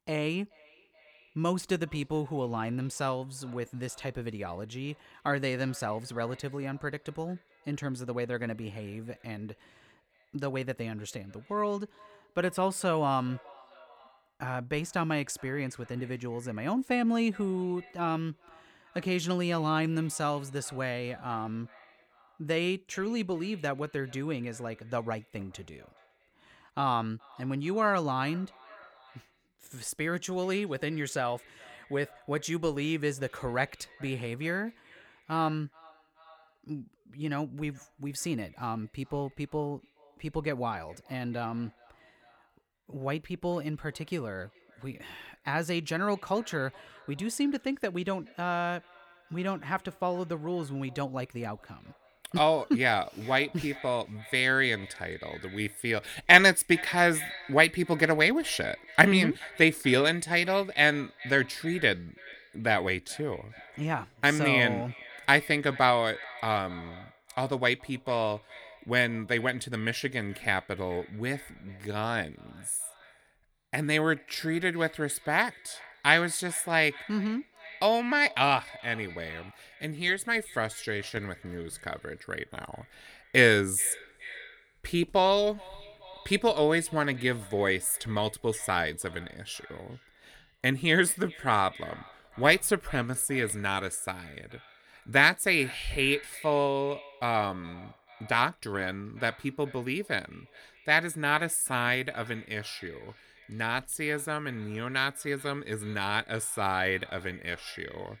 a most of the people who align themselves with this type of ideology are they themselves relatively unpredictable in terms of the way they're going to behave and the way that they understand the world, but it's also um uh, based on my experience with individuals in my own family who um, occasionally align themselves this way um. They truly believe that what they're doing is like the right thing to do. Um, and when you are aligned spiritually within yourself with what you believe is the correct behavior, um, you know, we've, we've seen it. Um, people, people, people get wild. And um, white people, in particular, we, as a general culture, we do seem to think that we don't, uh, we don't have to follow the rules when we don't like the outcome. oh yeah, white people very entitled. We feel, and it's because white people get away with shit. Mm-hmm. I mean, they feel entitled, and they're treated that way too. Yeah, I mean, so... in- I think about um all the white people when they went to the Michigan Capitol with guns, and they were treated with respect. I was just like. Mm-hmm. Oh my uh anyway and here's my frustration with news coverage right now is people people always want to give voice to multiple sides of an issue and here's the problem white supremacy is not a side that's a hateful um doctrine that people believe in that is not a side of an issue nazism and neo-nazism is not a side of an issue